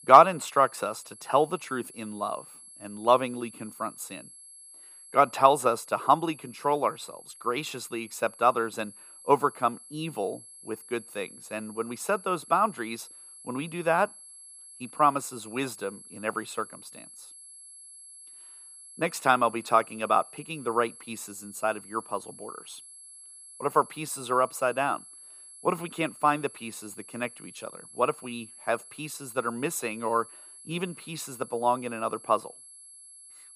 God instructs us to tell the truth in love and lovingly confront sin. God tells us to humbly control ourselves, graciously accept others, and overcome evil with good things. And when we set those boundaries, when we do that, He promises wisdom in every circumstance. Next time, I'll be talking about picking the right pieces inside of your puzzle borders. What if our pieces are upside down? What if we can't find the pieces that connect to each other? What if we have pieces that are missing or even pieces that belong in another puzzle?